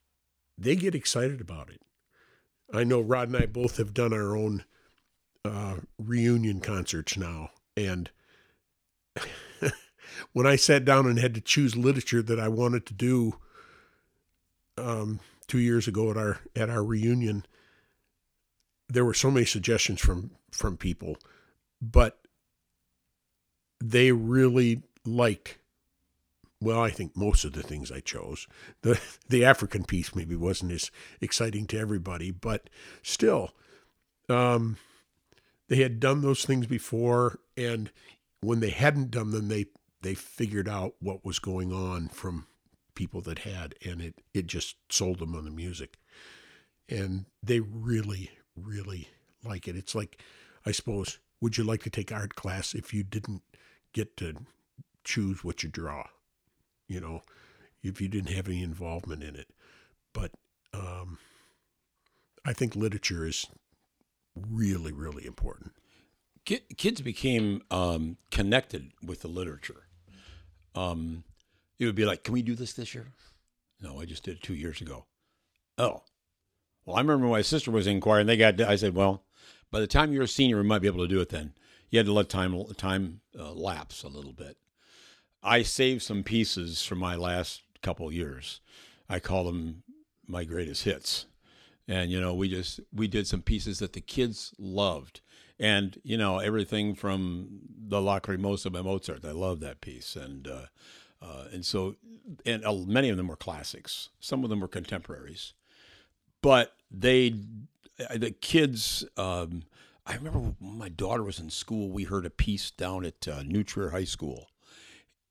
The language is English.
They get excited about it. I know Rod and I both have done our own uh, reunion concerts now. And when I sat down and had to choose literature that I wanted to do, um two years ago at our at our reunion there were so many suggestions from from people but they really liked well i think most of the things i chose the the african piece maybe wasn't as exciting to everybody but still um they had done those things before and when they hadn't done them they they figured out what was going on from People that had and it it just sold them on the music, and they really really like it. It's like, I suppose, would you like to take art class if you didn't get to choose what you draw? You know, if you didn't have any involvement in it. But um, I think literature is really really important. Kids became um, connected with the literature. Um it would be like can we do this this year no i just did it two years ago oh well i remember when my sister was inquiring they got i said well by the time you're a senior we might be able to do it then you had to let time time uh, lapse a little bit i saved some pieces from my last couple years i call them my greatest hits and you know we just we did some pieces that the kids loved and you know everything from the lacrimosa by mozart i love that piece and uh, uh, and so, and many of them were classics. Some of them were contemporaries. But they, the kids, um, I remember when my daughter was in school, we heard a piece down at uh, Nutrier High School.